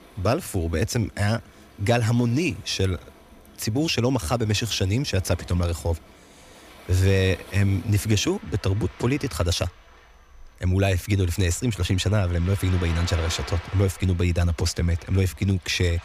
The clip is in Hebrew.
בלפור בעצם היה גל המוני של... ציבור שלא מחה במשך שנים שיצא פתאום לרחוב. והם נפגשו בתרבות פוליטית חדשה. הם אולי הפגינו לפני 20-30 שנה, אבל הם לא הפגינו בעידן של הרשתות, הם לא הפגינו בעידן הפוסט-אמת, הם לא הפגינו